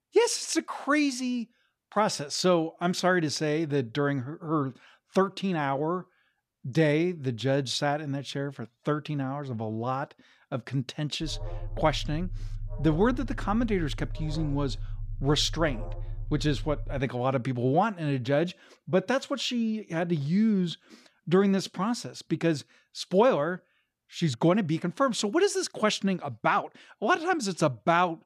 Yes, it's a crazy process. So I'm sorry to say that during her, her 13 hour day, the judge sat in that chair for 13 hours of a lot of contentious questioning. The word that the commentators kept using was restraint. Which is what I think a lot of people want in a judge, but that's what she had to use during this process. Because spoiler, she's going to be confirmed. So, what is this questioning about? A lot of times, it's about